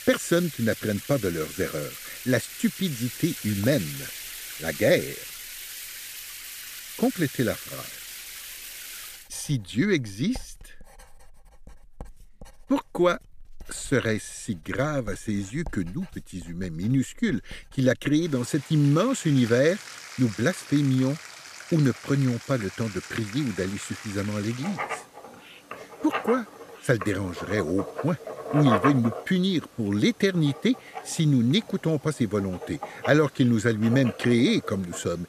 personnes qui n'apprennent pas de leurs erreurs, la stupidité humaine, la guerre. Complétez la phrase Si Dieu existe, pourquoi serait-ce si grave à ses yeux que nous, petits humains minuscules, qu'il a créés dans cet immense univers, nous blasphémions ou ne prenions pas le temps de prier ou d'aller suffisamment à l'Église Pourquoi ça le dérangerait au point où il veuille nous punir pour l'éternité si nous n'écoutons pas ses volontés, alors qu'il nous a lui-même créés comme nous